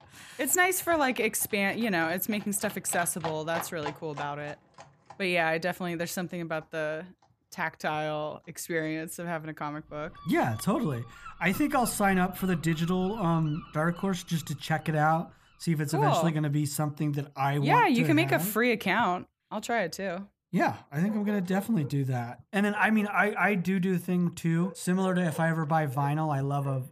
it's nice for like expand, you know, it's making stuff accessible. That's really cool about it. But yeah, I definitely, there's something about the tactile experience of having a comic book yeah totally i think i'll sign up for the digital um dark course just to check it out see if it's cool. eventually going to be something that i yeah, want yeah you to can have. make a free account i'll try it too yeah i think i'm going to definitely do that and then i mean i i do do a thing too similar to if i ever buy vinyl i love a